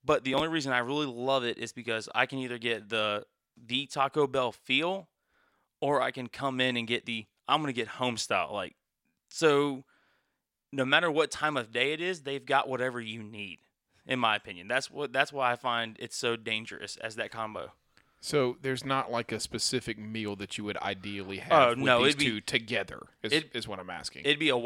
But the only reason I really love it is because I can either get the the Taco Bell feel, or I can come in and get the I'm gonna get home style like so. No matter what time of day it is, they've got whatever you need, in my opinion. That's what that's why I find it's so dangerous as that combo. So there's not like a specific meal that you would ideally have uh, with no, these it'd be, two together is, it, is what I'm asking. It'd be a